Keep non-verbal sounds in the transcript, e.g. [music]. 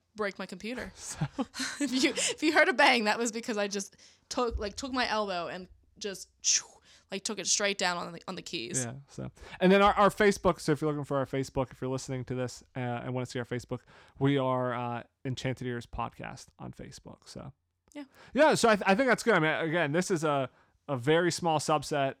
break my computer. So. [laughs] if, you, if you heard a bang, that was because I just took like took my elbow and just shoo, like took it straight down on the, on the keys. Yeah, so, and then our, our, Facebook. So if you're looking for our Facebook, if you're listening to this uh, and want to see our Facebook, we are uh, enchanted ears podcast on Facebook. So yeah. Yeah. So I, th- I think that's good. I mean, again, this is a, a very small subset